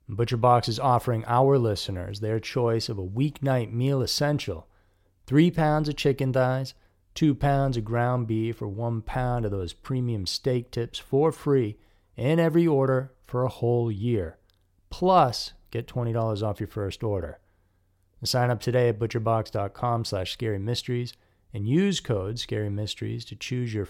ButcherBox is offering our listeners their choice of a weeknight meal essential, three pounds of chicken thighs, two pounds of ground beef for one pound of those premium steak tips for free in every order for a whole year plus get twenty dollars off your first order and sign up today at butcherbox.com slash scary mysteries and use code scary to choose your